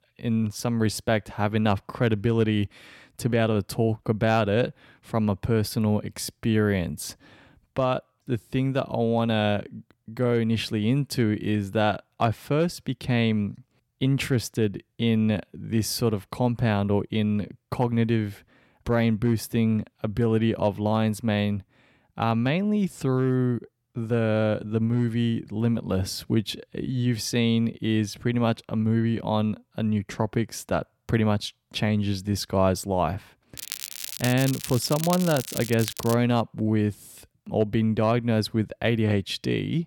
in some respect have enough credibility to be able to talk about it from a personal experience but the thing that i want to go initially into is that i first became interested in this sort of compound or in cognitive brain boosting ability of lion's mane uh, mainly through the The movie Limitless, which you've seen, is pretty much a movie on a nootropics that pretty much changes this guy's life. And for someone that's, I guess, grown up with or been diagnosed with ADHD,